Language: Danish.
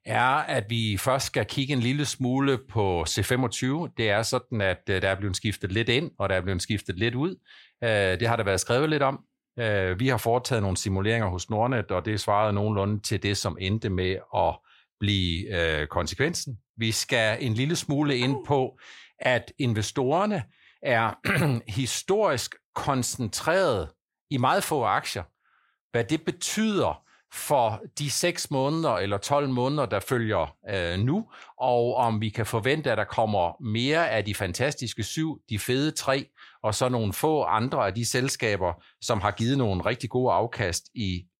er, at vi først skal kigge en lille smule på C25. Det er sådan, at der er blevet skiftet lidt ind, og der er blevet skiftet lidt ud. Det har der været skrevet lidt om. Vi har foretaget nogle simuleringer hos Nordnet, og det svarede nogenlunde til det, som endte med at blive konsekvensen. Vi skal en lille smule ind på at investorerne er historisk koncentreret i meget få aktier. Hvad det betyder for de 6 måneder eller 12 måneder, der følger øh, nu, og om vi kan forvente, at der kommer mere af de fantastiske syv, de fede tre, og så nogle få andre af de selskaber, som har givet nogle rigtig gode afkast i